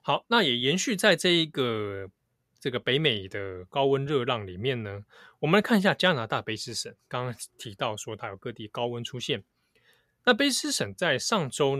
好，那也延续在这一个这个北美的高温热浪里面呢。我们来看一下加拿大卑诗省，刚刚提到说它有各地高温出现。那卑诗省在上周